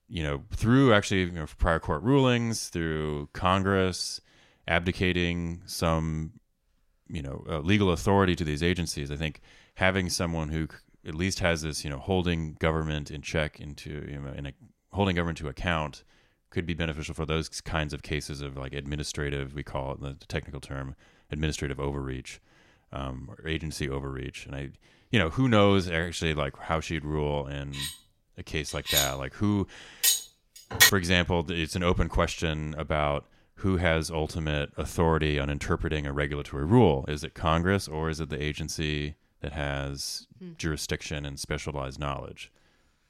you know through actually you know, prior court rulings through congress abdicating some you know uh, legal authority to these agencies i think having someone who c- at least has this you know holding government in check into you know, in a, holding government to account could be beneficial for those kinds of cases of like administrative, we call it the technical term, administrative overreach um, or agency overreach. And I, you know, who knows actually like how she'd rule in a case like that? Like, who, for example, it's an open question about who has ultimate authority on interpreting a regulatory rule. Is it Congress or is it the agency that has mm-hmm. jurisdiction and specialized knowledge?